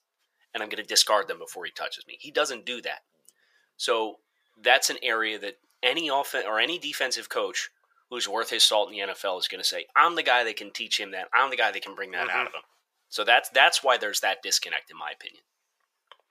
and I'm going to discard them before he touches me. He doesn't do that. So that's an area that any offense or any defensive coach who's worth his salt in the NFL is going to say, I'm the guy that can teach him that. I'm the guy that can bring that mm-hmm. out of him. So that's, that's why there's that disconnect, in my opinion.